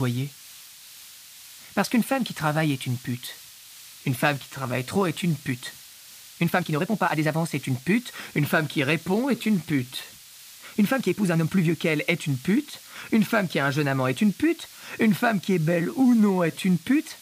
Parce qu'une femme qui travaille est une pute. Une femme qui travaille trop est une pute. Une femme qui ne répond pas à des avances est une pute. Une femme qui répond est une pute. Une femme qui épouse un homme plus vieux qu'elle est une pute, une femme qui a un jeune amant est une pute, une femme qui est belle ou non est une pute.